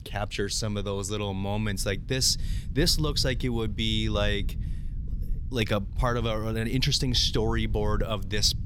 capture some of those little moments like this. This looks like it would be like, like a part of a, an interesting storyboard of this